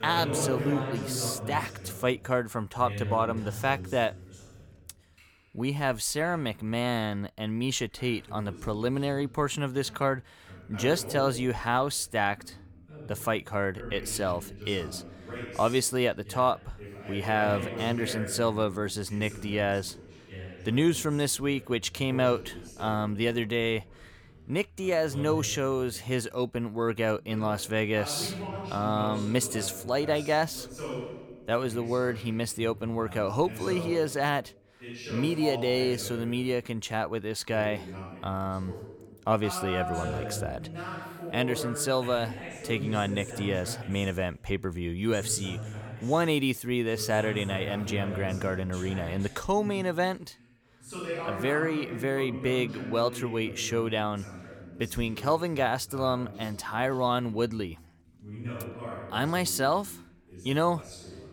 absolutely stacked fight card from top to bottom. The fact that we have Sarah McMahon and Misha Tate on the preliminary portion of this card just tells you how stacked the fight card itself is. Obviously, at the top, we have Anderson Silva versus Nick Diaz. The news from this week, which came out um, the other day nick diaz no shows his open workout in las vegas um, missed his flight i guess that was the word he missed the open workout hopefully he is at media day so the media can chat with this guy um, obviously everyone likes that anderson silva taking on nick diaz main event pay-per-view ufc 183 this saturday night mgm grand garden arena and the co-main event a very very big welterweight showdown between Kelvin Gastelum and Tyron Woodley. I myself, you know,